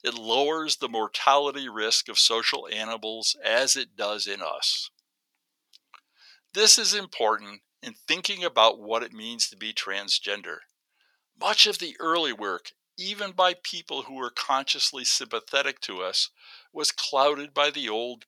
It lowers the mortality risk of social animals as it does in us. This is important in thinking about what it means to be transgender. Much of the early work, even by people who were consciously sympathetic to us, was clouded by the old